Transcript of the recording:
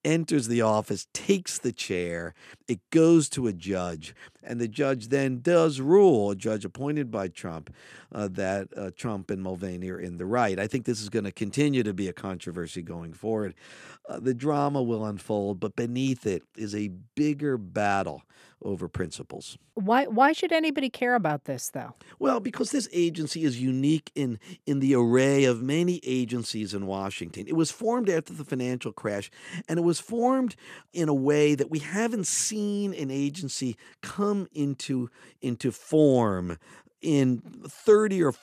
Enters the office, takes the chair, it goes to a judge, and the judge then does rule, a judge appointed by Trump, uh, that uh, Trump and Mulvaney are in the right. I think this is going to continue to be a controversy going forward. Uh, the drama will unfold, but beneath it is a bigger battle over principles. Why why should anybody care about this though? Well because this agency is unique in in the array of many agencies in Washington. It was formed after the financial crash and it was formed in a way that we haven't seen an agency come into, into form in 30 or